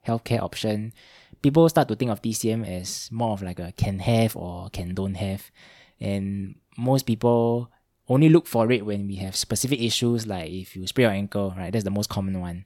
healthcare option. People start to think of TCM as more of like a can have or can don't have. And most people only look for it when we have specific issues, like if you spray your ankle, right? That's the most common one.